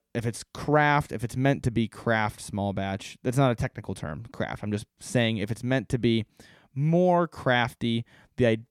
if it's craft, if it's meant to be craft small batch, that's not a technical term, craft. I'm just saying if it's meant to be more crafty, the